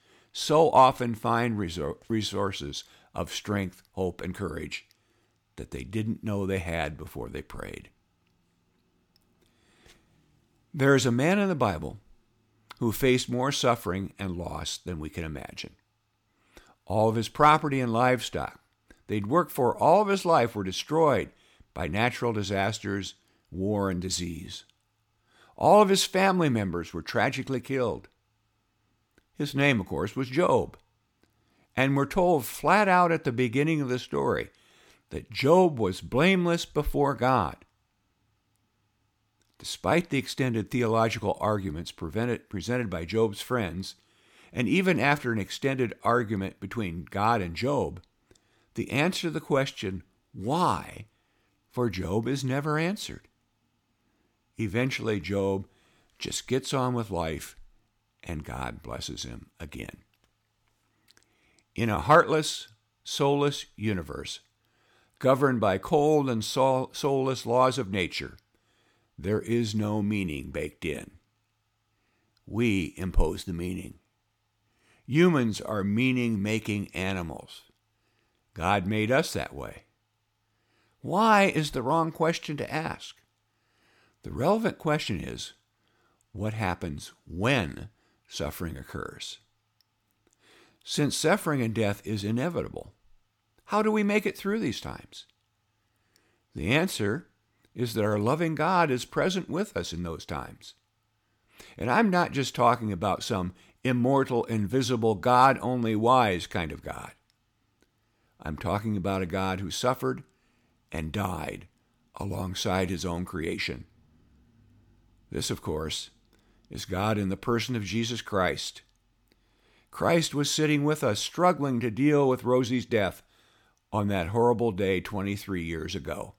so often find resources of strength hope and courage that they didn't know they had before they prayed. There is a man in the Bible who faced more suffering and loss than we can imagine. All of his property and livestock they'd worked for all of his life were destroyed by natural disasters, war, and disease. All of his family members were tragically killed. His name, of course, was Job. And we're told flat out at the beginning of the story that Job was blameless before God. Despite the extended theological arguments presented by Job's friends, and even after an extended argument between God and Job, the answer to the question, why, for Job is never answered. Eventually, Job just gets on with life, and God blesses him again. In a heartless, soulless universe, governed by cold and soulless laws of nature, there is no meaning baked in. We impose the meaning. Humans are meaning making animals. God made us that way. Why is the wrong question to ask? The relevant question is what happens when suffering occurs? Since suffering and death is inevitable, how do we make it through these times? The answer. Is that our loving God is present with us in those times. And I'm not just talking about some immortal, invisible, God only wise kind of God. I'm talking about a God who suffered and died alongside his own creation. This, of course, is God in the person of Jesus Christ. Christ was sitting with us, struggling to deal with Rosie's death on that horrible day 23 years ago.